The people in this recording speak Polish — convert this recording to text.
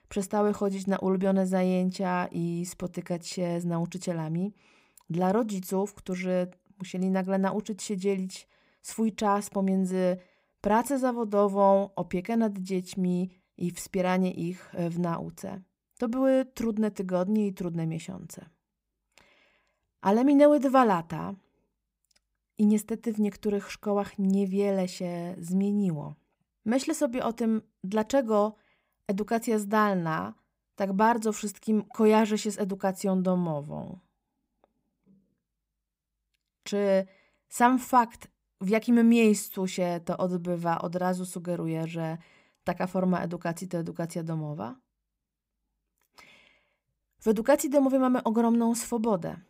Przestały chodzić na ulubione zajęcia i spotykać się z nauczycielami. Dla rodziców, którzy musieli nagle nauczyć się dzielić swój czas pomiędzy pracę zawodową, opiekę nad dziećmi i wspieranie ich w nauce, to były trudne tygodnie i trudne miesiące. Ale minęły dwa lata, i niestety w niektórych szkołach niewiele się zmieniło. Myślę sobie o tym, dlaczego. Edukacja zdalna tak bardzo wszystkim kojarzy się z edukacją domową. Czy sam fakt, w jakim miejscu się to odbywa, od razu sugeruje, że taka forma edukacji to edukacja domowa? W edukacji domowej mamy ogromną swobodę.